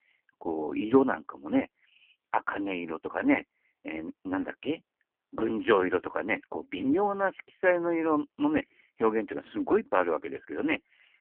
、こう色なんかもね、茜色とかね、えー、なんだっけ、群青色とかね、こう微妙な色彩の色のね表現というか、すごいいっぱいあるわけですけどね